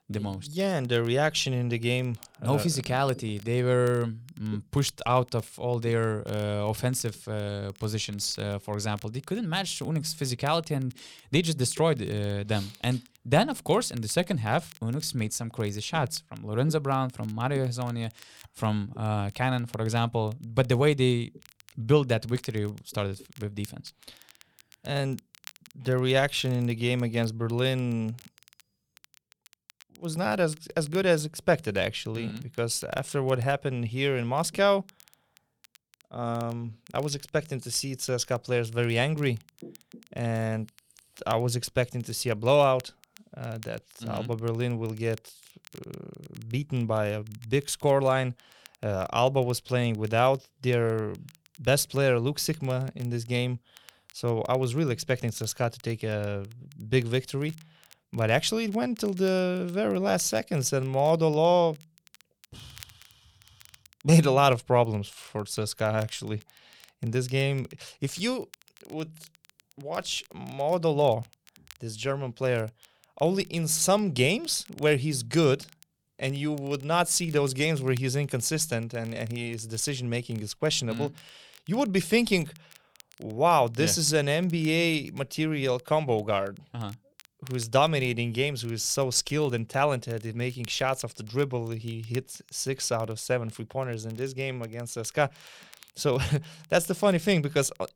the most. Yeah, and the reaction in the game uh, no physicality. They were mm, pushed out of all their uh, offensive uh, positions uh, for example. They couldn't match Unix's physicality and they just destroyed uh, them and then of course in the second half, Unox made some crazy shots from Lorenzo Brown, from Mario Izonia, from uh, Cannon, for example. But the way they built that victory started with defense, and the reaction in the game against Berlin was not as as good as expected. Actually, mm-hmm. because after what happened here in Moscow, um, I was expecting to see Tskhia players very angry, and I was expecting to see a blowout. Uh, that mm-hmm. Alba Berlin will get uh, beaten by a big scoreline. Uh, Alba was playing without their best player, Luke Sigma, in this game. So I was really expecting Saska to take a big victory. But actually, it went till the very last seconds, and Law made a lot of problems for Saska actually in this game. If you would watch Law, this German player, only in some games where he's good and you would not see those games where he's inconsistent and, and his decision-making is questionable, mm-hmm. you would be thinking, wow, this yeah. is an NBA material combo guard uh-huh. who is dominating games, who is so skilled and talented in making shots off the dribble. He hits six out of seven free-pointers in this game against Asuka. So that's the funny thing because